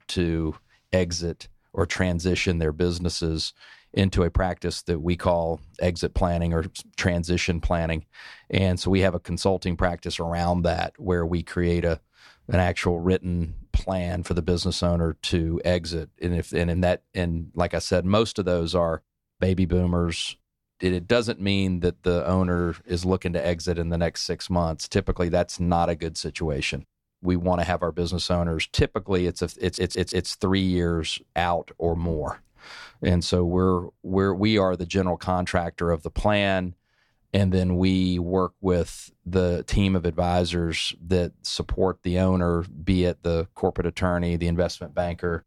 to exit or transition their businesses into a practice that we call exit planning or transition planning, and so we have a consulting practice around that where we create a an actual written plan for the business owner to exit and, if, and in that and like i said most of those are baby boomers it, it doesn't mean that the owner is looking to exit in the next 6 months typically that's not a good situation we want to have our business owners typically it's a, it's 3 years out or more and so we we're, we're, we are the general contractor of the plan and then we work with the team of advisors that support the owner, be it the corporate attorney, the investment banker,